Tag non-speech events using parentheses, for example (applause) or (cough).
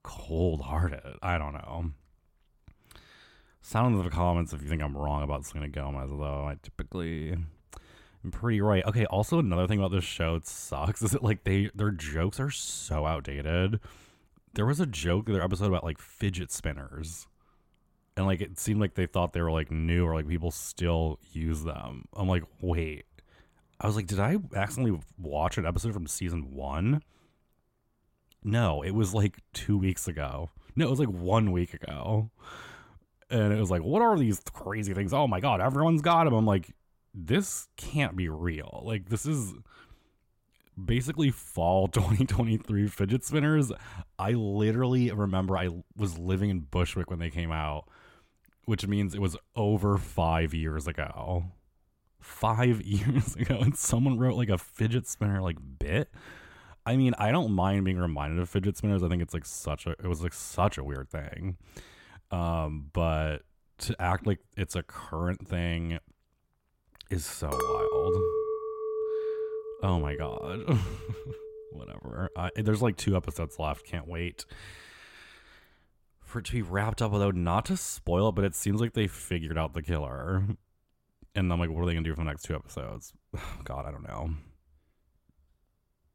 cold-hearted. I don't know. Sound in the comments if you think I'm wrong about Selena Gomez, although I typically... I'm pretty right okay also another thing about this show it sucks is that like they their jokes are so outdated there was a joke in their episode about like fidget spinners and like it seemed like they thought they were like new or like people still use them i'm like wait i was like did i accidentally watch an episode from season one no it was like two weeks ago no it was like one week ago and it was like what are these crazy things oh my god everyone's got them i'm like this can't be real. Like this is basically fall 2023 fidget spinners. I literally remember I was living in Bushwick when they came out, which means it was over 5 years ago. 5 years ago and someone wrote like a fidget spinner like bit. I mean, I don't mind being reminded of fidget spinners. I think it's like such a it was like such a weird thing. Um, but to act like it's a current thing is so wild oh my god (laughs) whatever I, there's like two episodes left can't wait for it to be wrapped up although not to spoil it but it seems like they figured out the killer and i'm like what are they gonna do for the next two episodes god i don't know